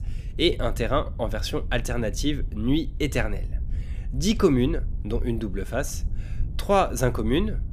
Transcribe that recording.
et un terrain en version alternative nuit éternelle. 10 communes dont une double-face, 3 incommunes,